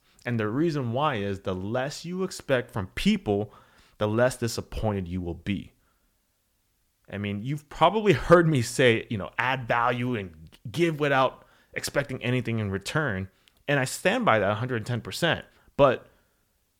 and the reason why is the less you expect from people the less disappointed you will be i mean you've probably heard me say you know add value and give without expecting anything in return and I stand by that 110%. But